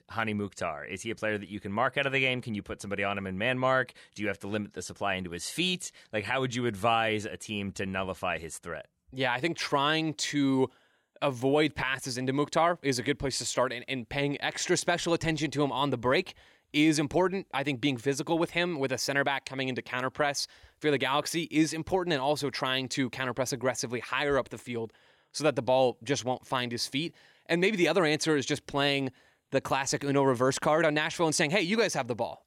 Hani Mukhtar? Is he a player that you can mark out of the game? Can you put somebody on him in man mark? Do you have to limit the supply into his feet? Like, how would you advise a team to nullify his threat? Yeah, I think trying to Avoid passes into Mukhtar is a good place to start, and, and paying extra special attention to him on the break is important. I think being physical with him, with a center back coming into counterpress, for the galaxy is important, and also trying to counterpress aggressively higher up the field so that the ball just won't find his feet. And maybe the other answer is just playing the classic Uno reverse card on Nashville and saying, "Hey, you guys have the ball,